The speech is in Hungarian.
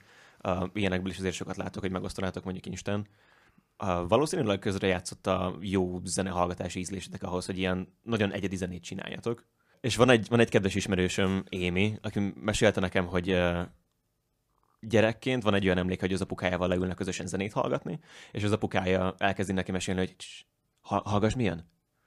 ilyenekből is azért sokat látok, hogy megosztanátok mondjuk instán, valószínűleg közre a jó zenehallgatási ízlésetek ahhoz, hogy ilyen nagyon egyedi zenét csináljatok. És van egy, van egy kedves ismerősöm, Émi, aki mesélte nekem, hogy uh, gyerekként van egy olyan emlék, hogy az apukájával leülnek közösen zenét hallgatni, és az apukája elkezdi neki mesélni, hogy Hall, hallgass, milyen?